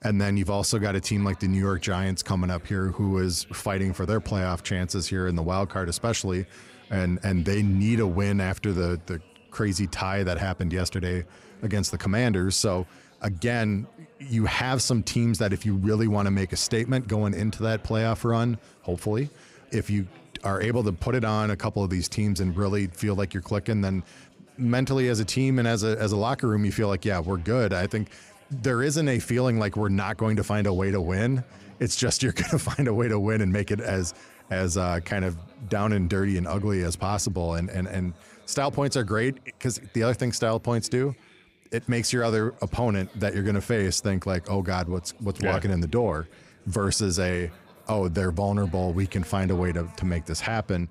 and then you've also got a team like the New York Giants coming up here who is fighting for their playoff chances here in the wild card, especially, and and they need a win after the. the- crazy tie that happened yesterday against the commanders so again you have some teams that if you really want to make a statement going into that playoff run hopefully if you are able to put it on a couple of these teams and really feel like you're clicking then mentally as a team and as a as a locker room you feel like yeah we're good i think there isn't a feeling like we're not going to find a way to win it's just you're going to find a way to win and make it as as uh, kind of down and dirty and ugly as possible, and and, and style points are great because the other thing style points do, it makes your other opponent that you're going to face think like, oh god, what's what's yeah. walking in the door, versus a oh they're vulnerable, we can find a way to to make this happen.